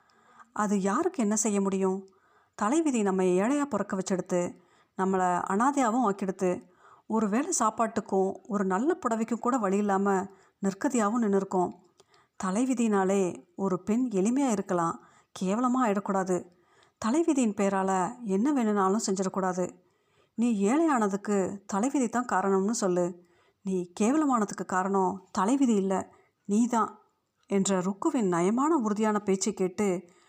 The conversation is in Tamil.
அது யாருக்கு என்ன செய்ய முடியும் தலைவிதி நம்ம ஏழையாக பிறக்க வச்செடுத்து நம்மளை அனாதையாகவும் ஆக்கி எடுத்து வேளை சாப்பாட்டுக்கும் ஒரு நல்ல புடவைக்கும் கூட வழி இல்லாமல் நிற்கதியாகவும் நின்றுக்கும் தலைவிதினாலே ஒரு பெண் எளிமையாக இருக்கலாம் கேவலமாக இடக்கூடாது தலைவிதியின் பெயரால் என்ன வேணுனாலும் செஞ்சிடக்கூடாது நீ ஏழையானதுக்கு தலைவிதி தான் காரணம்னு சொல்லு நீ கேவலமானதுக்கு காரணம் தலைவிதி இல்லை நீ தான் என்ற ருக்குவின் நயமான உறுதியான பேச்சை கேட்டு